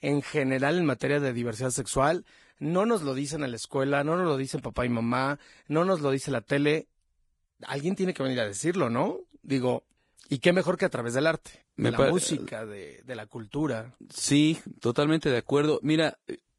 en general en materia de diversidad sexual. No nos lo dicen en la escuela, no nos lo dicen papá y mamá, no nos lo dice la tele. Alguien tiene que venir a decirlo, ¿no? Digo, ¿y qué mejor que a través del arte? De me la pa- música, de, de la cultura. Sí, totalmente de acuerdo. Mira.